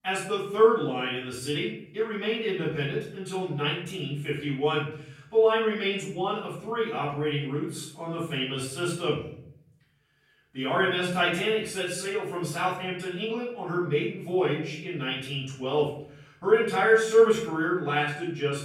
As the third line in the city, it remained independent until 1951. The line remains one of three operating routes on the famous system. The RMS Titanic set sail from Southampton, England on her maiden voyage in 1912. Her entire service career lasted just